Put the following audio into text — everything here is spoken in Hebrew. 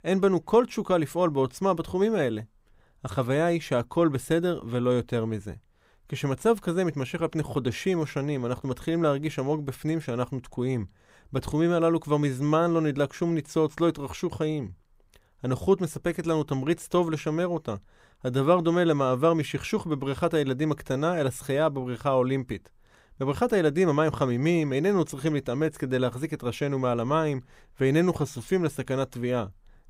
אין בנו כל תשוקה לפעול בעוצמה בתחומים האלה. החוויה היא שהכל בסדר ולא יותר מזה. כשמצב כזה מתמשך על פני חודשים או שנים, אנחנו מתחילים להרגיש עמוק בפנים שאנחנו תקועים. בתחומים הללו כבר מזמן לא נדלק שום ניצוץ, לא התרחשו חיים. הנוחות מספקת לנו תמריץ טוב לשמר אותה. הדבר דומה למעבר משכשוך בבריכת הילדים הקטנה אל השחייה בבריכה האולימפית. בבריכת הילדים המים חמימים, איננו צריכים להתאמץ כדי להחזיק את ראשינו מעל המים, ואיננו חשופים לסכנת טביעה.